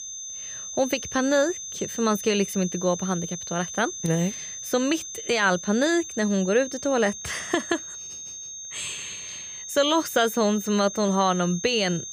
Hon fick panik, för man ska ju liksom inte gå på handikapptoaletten. Nej. Så mitt i all panik, när hon går ut ur toaletten... så låtsas hon som att hon har någon ben,